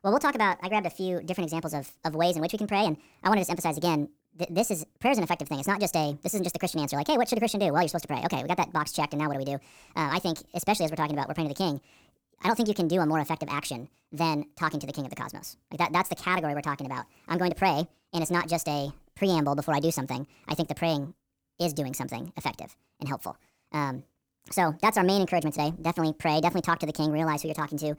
well, we'll talk about. I grabbed a few different examples of, of ways in which we can pray, and I want to just emphasize again that this is. Prayer is an effective thing. It's not just a, this isn't just the Christian answer, like, hey, what should a Christian do? Well, you're supposed to pray. Okay, we got that box checked, and now what do we do? Uh, I think, especially as we're talking about, we're praying to the king, I don't think you can do a more effective action than talking to the king of the cosmos. Like that, that's the category we're talking about. I'm going to pray, and it's not just a preamble before I do something. I think the praying is doing something effective and helpful. Um, so that's our main encouragement today. Definitely pray, definitely talk to the king, realize who you're talking to.